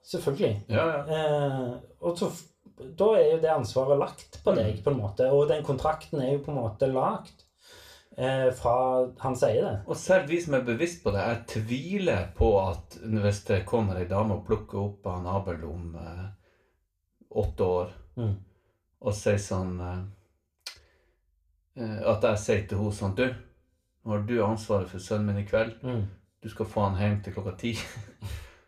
selvfølgelig. Ja, ja. Eh, og så, da er jo det ansvaret lagt på deg, mm. på en måte, og den kontrakten er jo på en måte lagt eh, fra han sier det. Og selv vi som er bevisst på det, jeg tviler på at hvis det kommer ei dame og plukker opp han Abel om eh, åtte år, mm. og sier sånn eh, At jeg sier til henne sånn du har du ansvaret for sønnen min i kveld? Mm. Du skal få han heim til klokka ti?